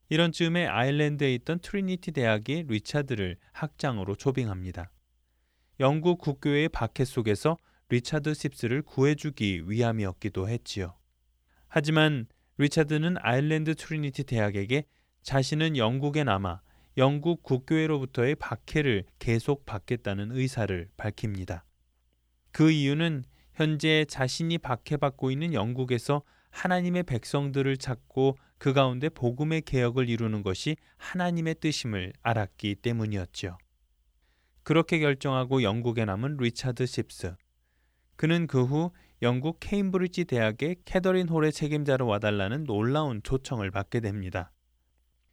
이런쯤에 아일랜드에 있던 트리니티 대학이 리차드를 학장으로 초빙합니다. 영국 국교회의 박해 속에서 리차드 십스를 구해 주기 위함이었기도 했지요. 하지만 리차드는 아일랜드 트리니티 대학에게 자신은 영국에 남아 영국 국교회로부터의 박해를 계속 받겠다는 의사를 밝힙니다. 그 이유는 현재 자신이 박해받고 있는 영국에서 하나님의 백성들을 찾고 그 가운데 복음의 개혁을 이루는 것이 하나님의 뜻임을 알았기 때문이었죠. 그렇게 결정하고 영국에 남은 리차드 십스. 그는 그후 영국 케임브리지 대학의 캐더린 홀의 책임자로 와달라는 놀라운 조청을 받게 됩니다.